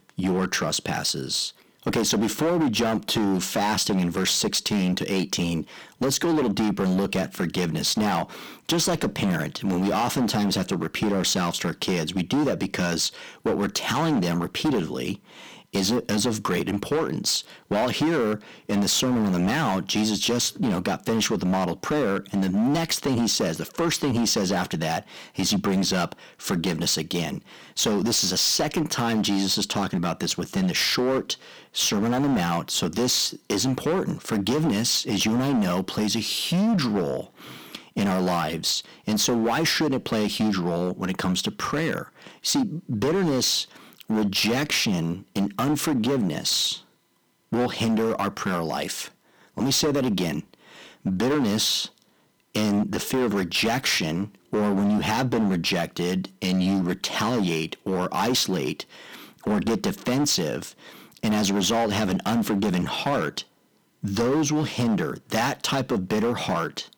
your trespasses. Okay, so before we jump to fasting in verse 16 to 18, let's go a little deeper and look at forgiveness. Now, just like a parent, when we oftentimes have to repeat ourselves to our kids, we do that because what we're telling them repeatedly. Is as of great importance. While here in the Sermon on the Mount, Jesus just you know got finished with the model prayer, and the next thing he says, the first thing he says after that is he brings up forgiveness again. So this is a second time Jesus is talking about this within the short Sermon on the Mount. So this is important. Forgiveness, as you and I know, plays a huge role in our lives, and so why shouldn't it play a huge role when it comes to prayer? See, bitterness. Rejection and unforgiveness will hinder our prayer life. Let me say that again. Bitterness and the fear of rejection, or when you have been rejected and you retaliate or isolate or get defensive, and as a result, have an unforgiven heart, those will hinder that type of bitter heart.